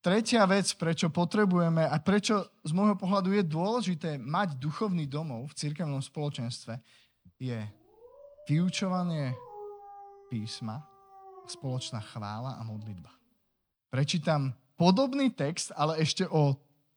Tretia vec, prečo potrebujeme a prečo z môjho pohľadu je dôležité mať duchovný domov v církevnom spoločenstve, je vyučovanie písma, spoločná chvála a modlitba. Prečítam podobný text, ale ešte o